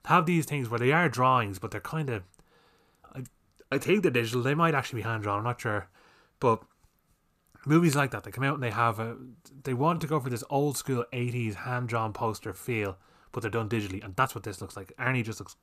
Have these things where they are drawings. But they're kind of. I, I think they're digital. They might actually be hand drawn. I'm not sure. But. Movies like that. They come out and they have a. They want to go for this old school 80's hand drawn poster feel. But they're done digitally. And that's what this looks like. Ernie just looks